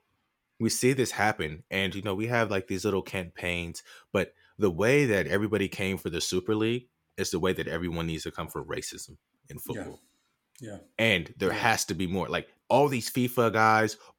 we see this happen and you know we have like these little campaigns but the way that everybody came for the super league it's the way that everyone needs to come for racism in football yeah. yeah and there has to be more like all these fifa guys